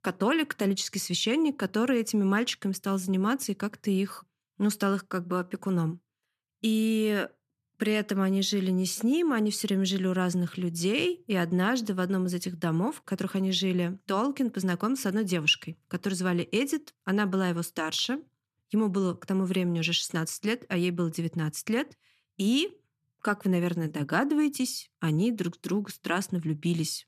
католик, католический священник, который этими мальчиками стал заниматься и как-то их, ну, стал их как бы опекуном. И при этом они жили не с ним, они все время жили у разных людей. И однажды в одном из этих домов, в которых они жили, Толкин познакомился с одной девушкой, которую звали Эдит. Она была его старше, Ему было к тому времени уже 16 лет, а ей было 19 лет. И, как вы, наверное, догадываетесь, они друг с другу страстно